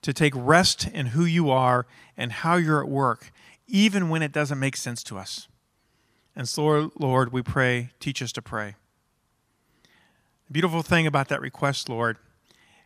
to take rest in who you are and how you're at work, even when it doesn't make sense to us. And so, Lord, we pray, teach us to pray. The beautiful thing about that request, Lord,